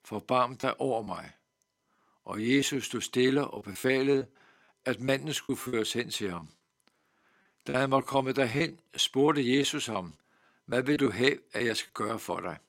forbarm dig over mig. Og Jesus stod stille og befalede, at manden skulle føres hen til ham. Da han måtte komme derhen, spurgte Jesus ham, hvad vil du have, at jeg skal gøre for dig?